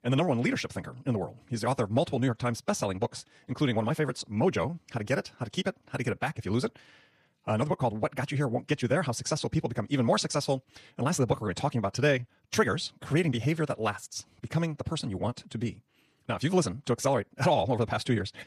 and the number one leadership thinker in the world. He's the author of multiple New York Times best-selling books, including one of my favorites, Mojo: How to Get It, How to Keep It, How to Get It, to Get it Back If You Lose It. Another book called What Got You Here Won't Get You There: How Successful People Become Even More Successful, and lastly the book we're going to be talking about today, Triggers: Creating Behavior That Lasts: Becoming the Person You Want to Be. Now, if you've listened to Accelerate at all over the past two years,